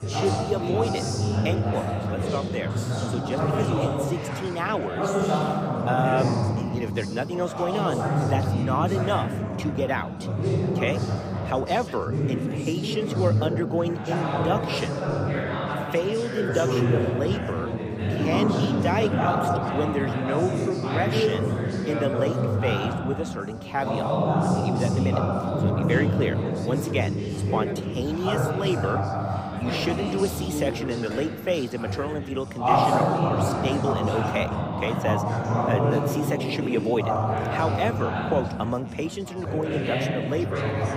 should be avoided, end quote. So let's stop there. So just because you hit 16 hours, um, if there's nothing else going on, that's not enough to get out, okay? However, in patients who are undergoing induction, failed induction of labor can be diagnosed when there's no progression in the latent phase with a certain caveat. Now, I'm going to give you that in a minute, so I'm going to be very clear. Once again, spontaneous labor, you shouldn't do a C-section in the latent phase if maternal and fetal condition are stable and okay. Okay, it says uh, that C-section should be avoided. However, quote, among patients undergoing induction of labor,